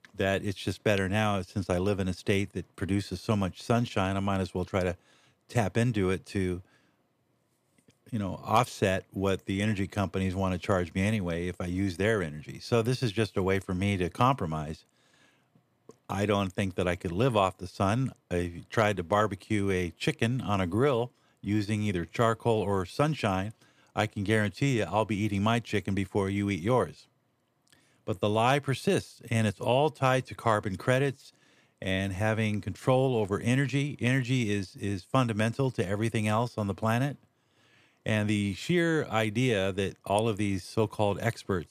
that it's just better now since I live in a state that produces so much sunshine, I might as well try to tap into it to you know offset what the energy companies want to charge me anyway if I use their energy. So this is just a way for me to compromise. I don't think that I could live off the sun. I tried to barbecue a chicken on a grill using either charcoal or sunshine. I can guarantee you, I'll be eating my chicken before you eat yours. But the lie persists, and it's all tied to carbon credits and having control over energy. Energy is is fundamental to everything else on the planet. And the sheer idea that all of these so-called